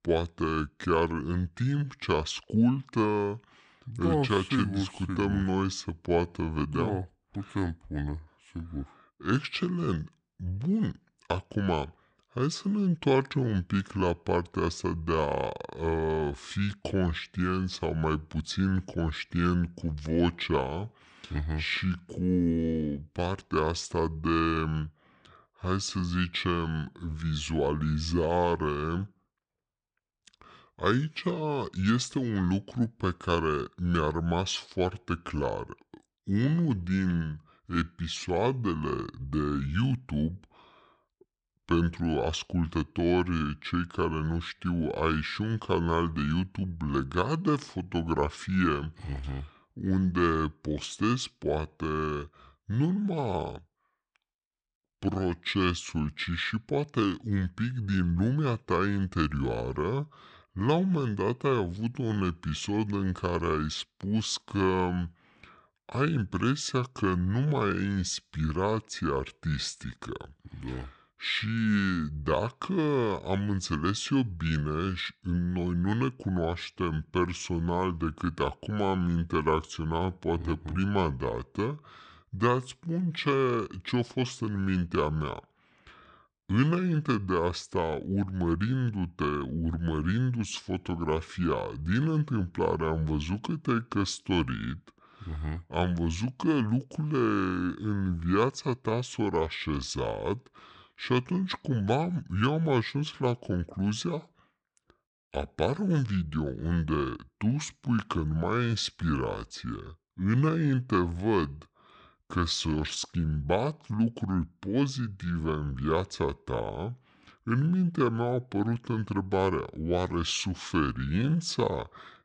poate chiar în timp ce ascultă da, ceea sigur, ce discutăm sigur. noi să poată vedea. Da, putem pune, sigur. Excelent! Bun, acum... Hai să ne întoarcem un pic la partea asta de a uh, fi conștient sau mai puțin conștient cu vocea uh-huh. și cu partea asta de hai să zicem vizualizare. Aici este un lucru pe care mi-a rămas foarte clar. Unul din episoadele de YouTube, pentru ascultători cei care nu știu, ai și un canal de YouTube legat de fotografie uh-huh. unde postezi poate nu numai procesul, ci și poate un pic din lumea ta interioară, la un moment dat ai avut un episod în care ai spus că ai impresia că nu mai e inspirație artistică da. și dacă am înțeles eu bine, noi nu ne cunoaștem personal decât acum am interacționat poate uh-huh. prima dată dar îți spun ce a fost în mintea mea Înainte de asta, urmărindu-te, urmărindu-ți fotografia, din întâmplare am văzut că te-ai căsătorit. Uh-huh. am văzut că lucrurile în viața ta s-au așezat. și atunci cumva eu am ajuns la concluzia, apar un video unde tu spui că nu mai ai inspirație. Înainte văd că s-au schimbat lucruri pozitive în viața ta, în mintea mea a apărut întrebarea, oare suferința